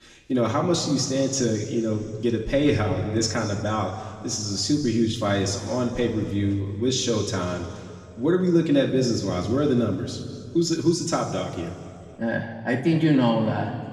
You know, how much do you stand to, you know, get a payout in this kind of bout? This is a super huge fight. It's on pay per view with Showtime. What are we looking at business wise? Where are the numbers? Who's the, who's the top dog here? Uh, I think you know the